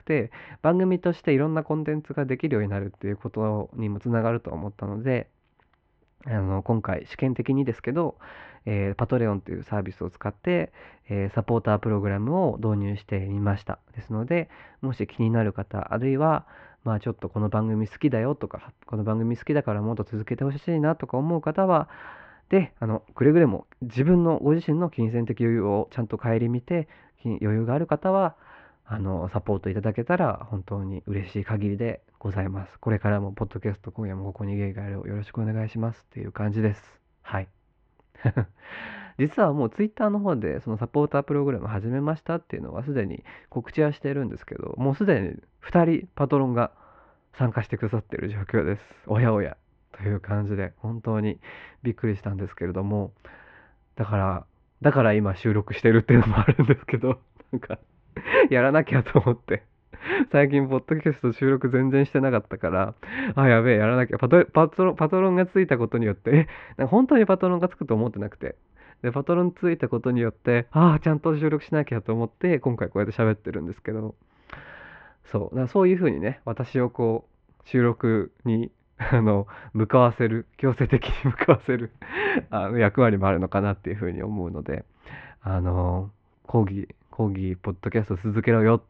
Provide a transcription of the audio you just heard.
て番組としていろんなコンテンツができるようになるっていうことにもつながると思ったので。あの今回試験的にですけど、えー、パトレオンというサービスを使って、えー、サポータープログラムを導入してみましたですのでもし気になる方あるいは、まあ、ちょっとこの番組好きだよとかこの番組好きだからもっと続けてほしいなとか思う方はであのくれぐれも自分のご自身の金銭的余裕をちゃんと顧みて余裕がある方はあのサポートいただけたら本当に嬉しい限りでございます。こここれからももポッドキャスト今夜もここにゲイガールをよろしくい願いします。っていう感じです。はい、実はもうツイッターの方でそのサポータープログラム始めましたっていうのはすでに告知はしているんですけどもうすでに2人パトロンが参加してくださっている状況です。おやおややという感じで本当にびっくりしたんですけれどもだからだから今収録してるっていうのもあるんですけどなんか。やらなきゃと思って最近ポッドキャスト収録全然してなかったから「あやべえやらなきゃ」パ,パトロンがついたことによって本当にパトロンがつくと思ってなくてでパトロンついたことによって「ああちゃんと収録しなきゃ」と思って今回こうやって喋ってるんですけどそうだそういうふうにね私をこう収録に あの向かわせる強制的に向かわせる あの役割もあるのかなっていうふうに思うのであの講義講義ポッドキャスト続けろよ